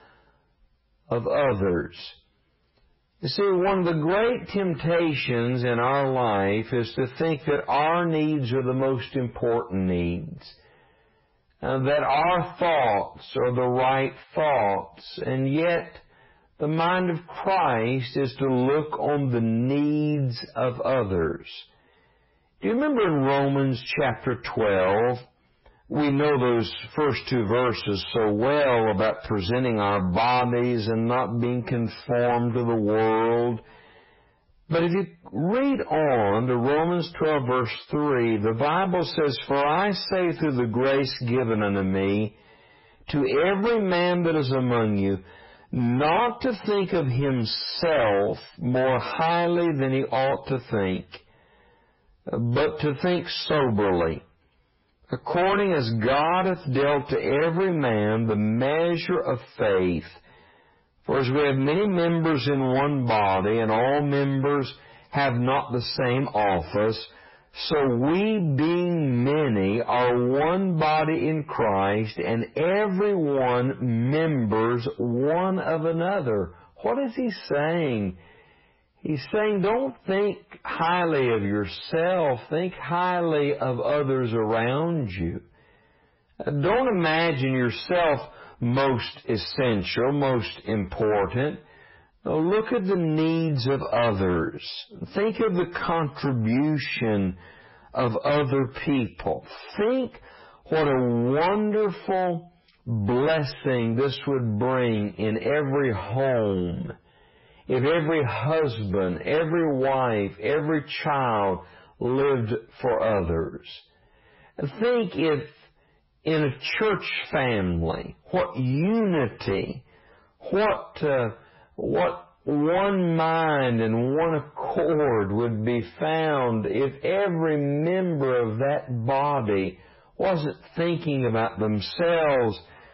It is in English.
of others. You see, one of the great temptations in our life is to think that our needs are the most important needs, and that our thoughts are the right thoughts, and yet the mind of Christ is to look on the needs of others. Do you remember in Romans chapter 12? We know those first two verses so well about presenting our bodies and not being conformed to the world. But if you read on to Romans 12, verse 3, the Bible says, For I say through the grace given unto me, to every man that is among you, not to think of himself more highly than he ought to think, but to think soberly, according as God hath dealt to every man the measure of faith. For as we have many members in one body, and all members have not the same office, so, we being many are one body in Christ and everyone members one of another. What is he saying? He's saying, don't think highly of yourself, think highly of others around you. Don't imagine yourself most essential, most important. No, look at the needs of others. Think of the contribution of other people. Think what a wonderful blessing this would bring in every home if every husband, every wife, every child. Lived for others. Think if, in a church family, what unity, what uh, what one mind and one accord would be found if every member of that body wasn't thinking about themselves.